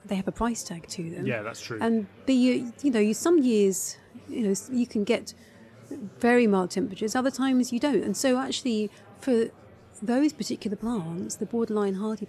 they have a price tag to them. Yeah, that's true. And B, you know, some years, you know, you can get very mild temperatures. Other times you don't. And so actually, for those particular plants, the borderline hardy